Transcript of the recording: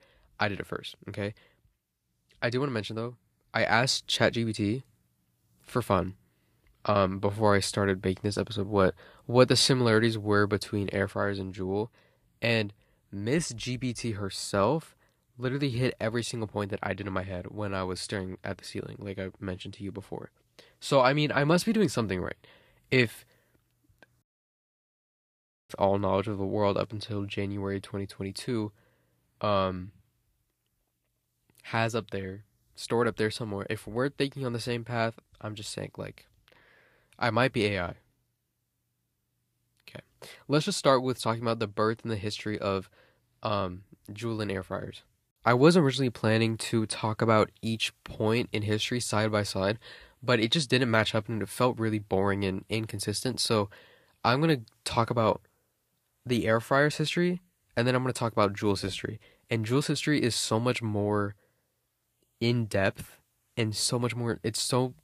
I did it first okay I do want to mention though I asked ChatGPT for fun um, before I started making this episode what what the similarities were between air fryers and jewel and miss GBT herself literally hit every single point that i did in my head when i was staring at the ceiling like i mentioned to you before so i mean i must be doing something right if with all knowledge of the world up until january 2022 um has up there stored up there somewhere if we're thinking on the same path i'm just saying like i might be ai okay let's just start with talking about the birth and the history of um julian air fryers I was originally planning to talk about each point in history side by side, but it just didn't match up and it felt really boring and inconsistent. So I'm going to talk about the air fryer's history and then I'm going to talk about Jewel's history. And Jewel's history is so much more in depth and so much more, it's so